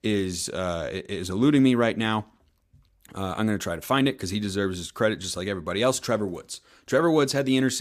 is uh, is eluding me right now. Uh, I'm gonna try to find it because he deserves his credit just like everybody else. Trevor Woods. Trevor Woods had the